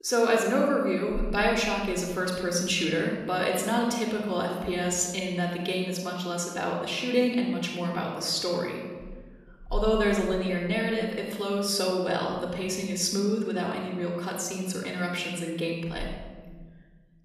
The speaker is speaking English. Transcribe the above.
So, as an overview, Bioshock is a first person shooter, but it's not a typical FPS in that the game is much less about the shooting and much more about the story. Although there's a linear narrative, it flows so well. The pacing is smooth without any real cutscenes or interruptions in gameplay.